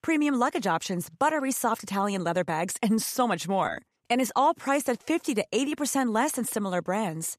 premium luggage options, buttery soft Italian leather bags, and so much more. And is all priced at 50 to 80% less than similar brands.